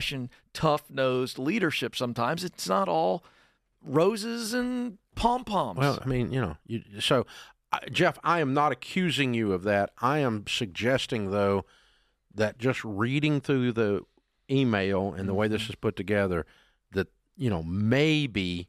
tough nosed leadership. Sometimes it's not all roses and pom poms. Well, I mean, you know, you, so Jeff, I am not accusing you of that. I am suggesting, though, that just reading through the email and the mm-hmm. way this is put together, that you know maybe.